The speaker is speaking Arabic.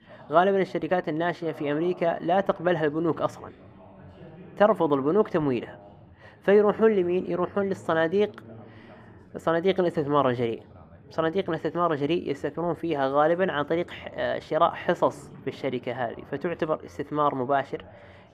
غالبا الشركات الناشئة في امريكا لا تقبلها البنوك اصلا ترفض البنوك تمويلها فيروحون لمين؟ يروحون للصناديق صناديق الاستثمار الجريء. صناديق الاستثمار الجريء يستثمرون فيها غالبا عن طريق شراء حصص بالشركة هذه، فتعتبر استثمار مباشر